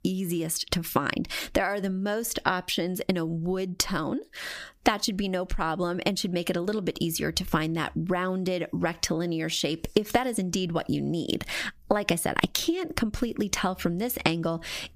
easiest to find. There are the most options in a wood tone. That should be no problem and should make it a little bit easier to find that rounded rectilinear shape if that is indeed what you need. Like I said, I can't completely tell from this angle